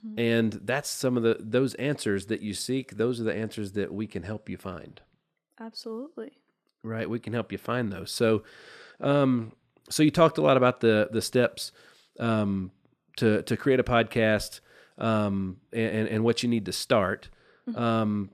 And that's some of the, those answers that you seek. Those are the answers that we can help you find. Absolutely. Right. We can help you find those. So, um, so you talked a lot about the, the steps, um, to, to create a podcast, um, and, and what you need to start um